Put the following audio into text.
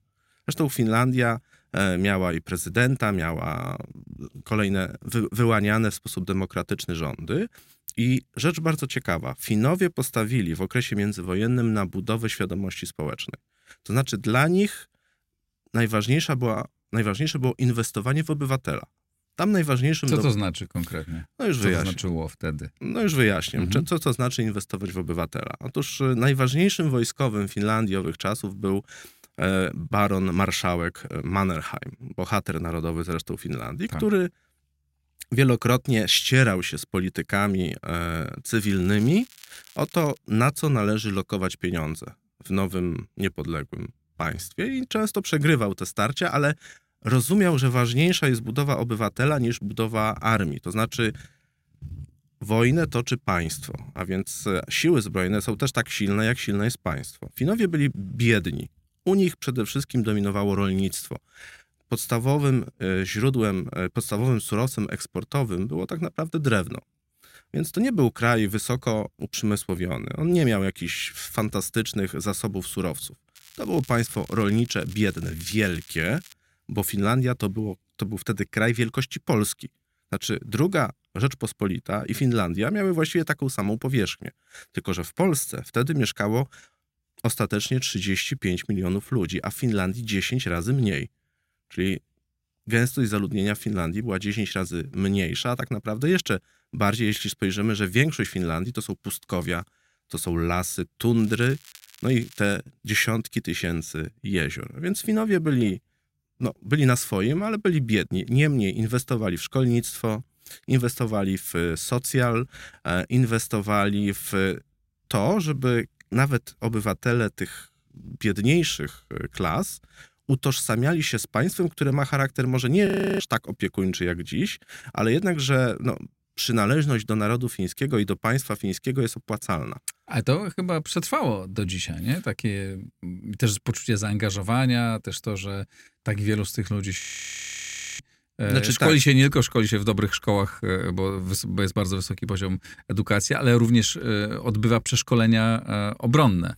Zresztą Finlandia miała i prezydenta, miała kolejne wyłaniane w sposób demokratyczny rządy. I rzecz bardzo ciekawa: Finowie postawili w okresie międzywojennym na budowę świadomości społecznej. To znaczy, dla nich najważniejsza była, najważniejsze było inwestowanie w obywatela. Tam najważniejszym. Co to do... znaczy konkretnie? No już co to znaczyło wtedy? No już wyjaśnię. Mhm. Czy, co to znaczy inwestować w obywatela? Otóż najważniejszym wojskowym Finlandii owych czasów był e, baron marszałek Mannerheim, bohater narodowy zresztą Finlandii, tak. który wielokrotnie ścierał się z politykami e, cywilnymi o to, na co należy lokować pieniądze w nowym, niepodległym państwie, i często przegrywał te starcia, ale Rozumiał, że ważniejsza jest budowa obywatela niż budowa armii. To znaczy, wojnę toczy państwo, a więc siły zbrojne są też tak silne, jak silne jest państwo. Finowie byli biedni. U nich przede wszystkim dominowało rolnictwo. Podstawowym źródłem, podstawowym surowcem eksportowym było tak naprawdę drewno. Więc to nie był kraj wysoko uprzemysłowiony. On nie miał jakichś fantastycznych zasobów surowców. To było państwo rolnicze, biedne, wielkie. Bo Finlandia to, było, to był wtedy kraj wielkości polski. Znaczy, Druga Rzeczpospolita i Finlandia miały właściwie taką samą powierzchnię. Tylko, że w Polsce wtedy mieszkało ostatecznie 35 milionów ludzi, a w Finlandii 10 razy mniej. Czyli gęstość zaludnienia w Finlandii była 10 razy mniejsza, a tak naprawdę jeszcze bardziej, jeśli spojrzymy, że większość Finlandii to są pustkowia, to są lasy, tundry, no i te dziesiątki tysięcy jezior. Więc Finowie byli. No, byli na swoim, ale byli biedni. Niemniej inwestowali w szkolnictwo, inwestowali w socjal, inwestowali w to, żeby nawet obywatele tych biedniejszych klas utożsamiali się z państwem, które ma charakter może nie jeszcze aż tak opiekuńczy jak dziś, ale jednakże. No, przynależność do narodu fińskiego i do państwa fińskiego jest opłacalna. Ale to chyba przetrwało do dzisiaj, nie? Takie też poczucie zaangażowania, też to, że tak wielu z tych ludzi się Znaczy Szkoli tak. się nie tylko szkoli się w dobrych szkołach, bo, bo jest bardzo wysoki poziom edukacji, ale również odbywa przeszkolenia obronne.